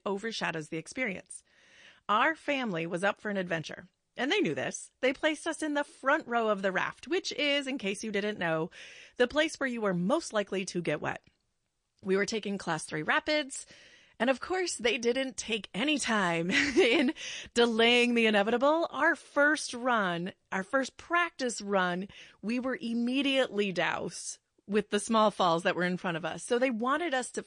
overshadows the experience. Our family was up for an adventure. And they knew this. They placed us in the front row of the raft, which is in case you didn't know, the place where you were most likely to get wet. We were taking class 3 rapids, and of course, they didn't take any time in delaying the inevitable. Our first run, our first practice run, we were immediately doused with the small falls that were in front of us. So they wanted us to